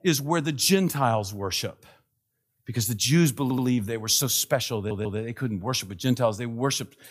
is where the gentiles worship because the jews believed they were so special that they couldn't worship with gentiles they worshiped